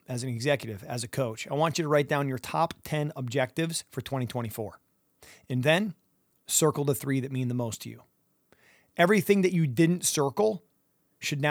as an executive, as a coach. I want you to write down your top 10 objectives for 2024 and then circle the three that mean the most to you. Everything that you didn't circle should